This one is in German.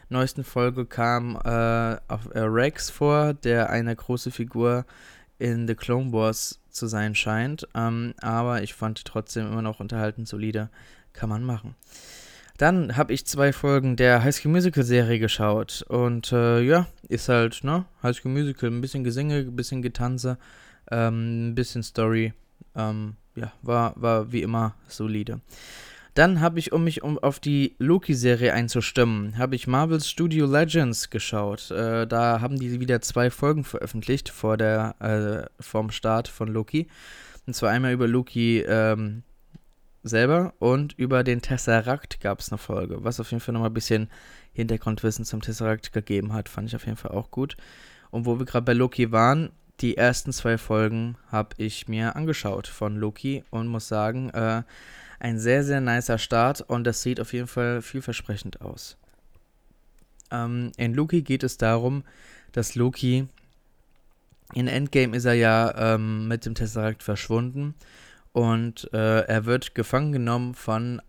neuesten Folge kam äh, auf, äh Rex vor, der eine große Figur in The Clone Wars zu sein scheint. Ähm, aber ich fand trotzdem immer noch unterhalten, solide. Kann man machen. Dann habe ich zwei Folgen der High School Musical Serie geschaut und äh, ja, ist halt, ne, High School Musical. Ein bisschen Gesänge, ein bisschen Getanze, ähm, ein bisschen Story ähm, ja, war, war wie immer solide. Dann habe ich, um mich um auf die Loki-Serie einzustimmen, habe ich Marvel Studio Legends geschaut. Äh, da haben die wieder zwei Folgen veröffentlicht vor äh, vom Start von Loki. Und zwar einmal über Loki ähm, selber und über den Tesseract gab es eine Folge. Was auf jeden Fall nochmal ein bisschen Hintergrundwissen zum Tesseract gegeben hat, fand ich auf jeden Fall auch gut. Und wo wir gerade bei Loki waren. Die ersten zwei Folgen habe ich mir angeschaut von Loki und muss sagen, äh, ein sehr, sehr nicer Start und das sieht auf jeden Fall vielversprechend aus. Ähm, in Loki geht es darum, dass Loki in Endgame ist er ja ähm, mit dem Tesseract verschwunden und äh, er wird gefangen genommen von